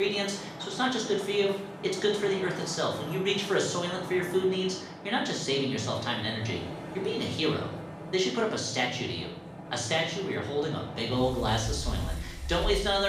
so it's not just good for you. It's good for the earth itself. When you reach for a soylent for your food needs, you're not just saving yourself time and energy, you're being a hero. They should put up a statue to you, a statue where you're holding a big old glass of soylent. Don't waste